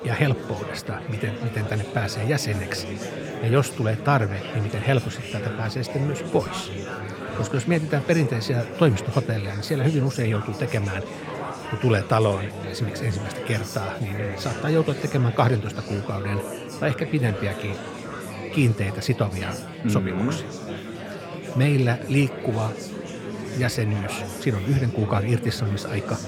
ja helppoudesta, miten, miten tänne pääsee jäseneksi. Ja jos tulee tarve, niin miten helposti tältä pääsee sitten myös pois. Koska jos mietitään perinteisiä toimistohotelleja, niin siellä hyvin usein joutuu tekemään, kun tulee taloon esimerkiksi ensimmäistä kertaa, niin, niin saattaa joutua tekemään 12 kuukauden tai ehkä pidempiäkin kiinteitä sitovia mm. sopimuksia. Meillä liikkuva jäsenyys, siinä on yhden kuukauden irtisoimisaika,